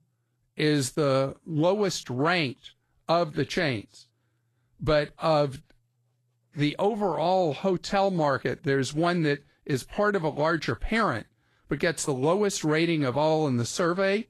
is the lowest ranked of the chains. But of the overall hotel market, there's one that is part of a larger parent. But gets the lowest rating of all in the survey,